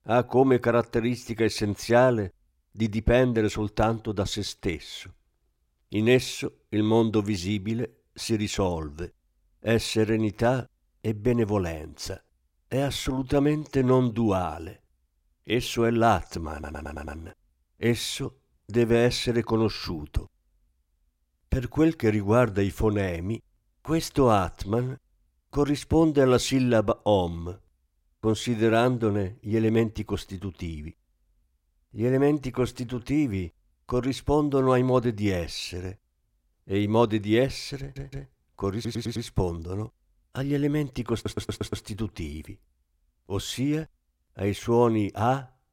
Ha come caratteristica essenziale di dipendere soltanto da se stesso. In esso il mondo visibile si risolve. È serenità e benevolenza è assolutamente non duale esso è l'atman esso deve essere conosciuto per quel che riguarda i fonemi questo atman corrisponde alla sillaba om considerandone gli elementi costitutivi gli elementi costitutivi corrispondono ai modi di essere e i modi di essere corrispondono agli elementi costitutivi ossia ai suoni A,